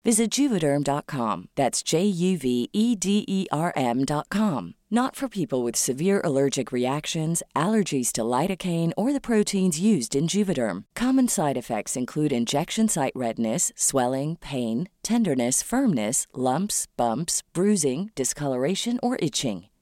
visit juvederm.com. That's J U V E D E R M.com. Not for people with severe allergic reactions, allergies to lidocaine, or the proteins used in juvederm. Common side effects include injection site redness, swelling, pain, tenderness, firmness, lumps, bumps, bruising, discoloration, or itching.